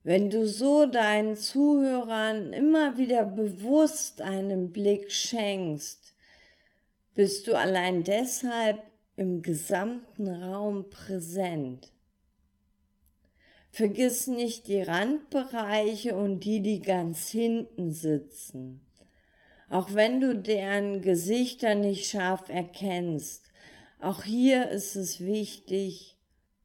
Wenn du so deinen Zuhörern immer wieder bewusst einen Blick schenkst, bist du allein deshalb im gesamten Raum präsent. Vergiss nicht die Randbereiche und die, die ganz hinten sitzen, auch wenn du deren Gesichter nicht scharf erkennst, auch hier ist es wichtig,